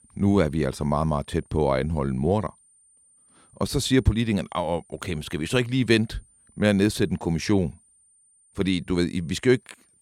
nu er vi altså meget, meget tæt på at anholde en morder. Og så siger politikeren, okay, men skal vi så ikke lige vente med at nedsætte en kommission? Fordi du ved, vi skal jo ikke,